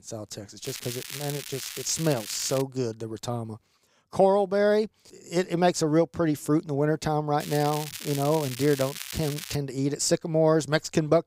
south texas just cuz it man it just it smells so good the rotama Coral berry, it, it makes a real pretty fruit in the wintertime right now, you know, and deer don't tend, tend to eat it. Sycamores, Mexican